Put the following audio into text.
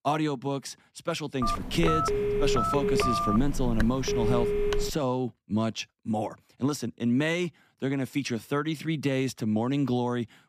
audiobooks, special things for kids, special focuses for mental and emotional health, so much more. And listen, in May, they're going to feature 33 Days to Morning Glory,